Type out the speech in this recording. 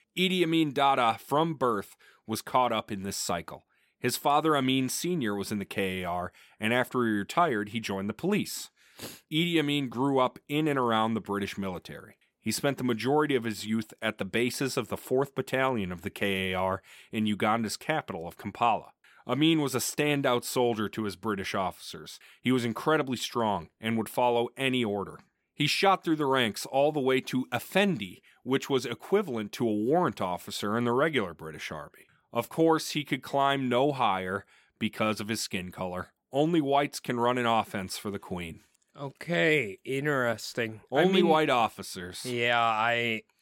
Idi Amin Dada from birth was caught up in this cycle. His father, Amin Sr., was in the KAR, and after he retired, he joined the police. Idi Amin grew up in and around the British military. He spent the majority of his youth at the bases of the 4th Battalion of the KAR in Uganda's capital of Kampala. Amin was a standout soldier to his British officers. He was incredibly strong and would follow any order. He shot through the ranks all the way to Effendi, which was equivalent to a warrant officer in the regular British Army. Of course, he could climb no higher because of his skin color. Only whites can run an offense for the queen okay, interesting. I only mean, white officers yeah i